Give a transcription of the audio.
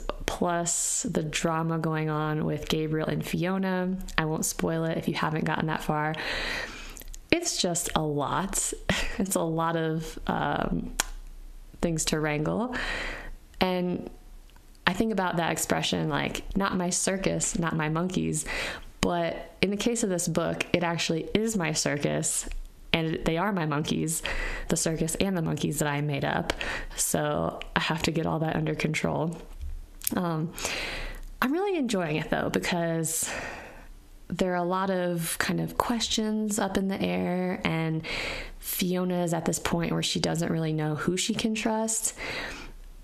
plus the drama going on with Gabriel and Fiona. I won't spoil it if you haven't gotten that far. It's just a lot. It's a lot of um, things to wrangle. And I think about that expression like, not my circus, not my monkeys. But in the case of this book, it actually is my circus and they are my monkeys, the circus and the monkeys that I made up. So I have to get all that under control. Um, I'm really enjoying it though, because there are a lot of kind of questions up in the air and. Fiona is at this point where she doesn't really know who she can trust